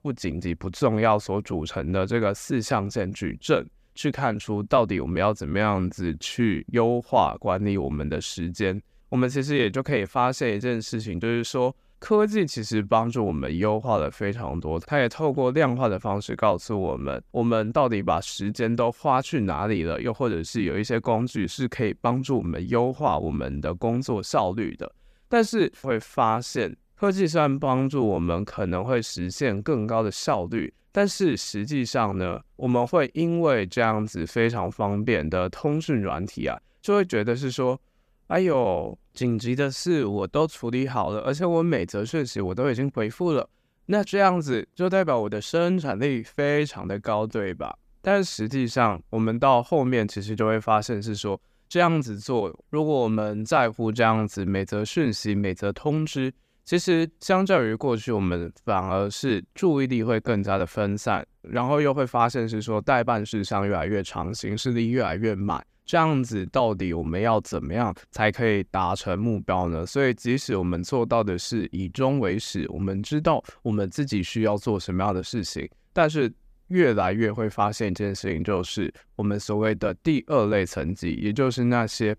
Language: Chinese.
不紧急不重要所组成的这个四象限矩阵。去看出到底我们要怎么样子去优化管理我们的时间，我们其实也就可以发现一件事情，就是说科技其实帮助我们优化了非常多，它也透过量化的方式告诉我们，我们到底把时间都花去哪里了，又或者是有一些工具是可以帮助我们优化我们的工作效率的，但是会发现。科技虽然帮助我们可能会实现更高的效率，但是实际上呢，我们会因为这样子非常方便的通讯软体啊，就会觉得是说，哎呦，紧急的事我都处理好了，而且我每则讯息我都已经回复了，那这样子就代表我的生产力非常的高，对吧？但实际上，我们到后面其实就会发现是说，这样子做，如果我们在乎这样子每则讯息、每则通知。其实，相较于过去，我们反而是注意力会更加的分散，然后又会发现是说代办事项越来越长，行事力越来越满。这样子，到底我们要怎么样才可以达成目标呢？所以，即使我们做到的是以终为始，我们知道我们自己需要做什么样的事情，但是越来越会发现一件事情，就是我们所谓的第二类层级，也就是那些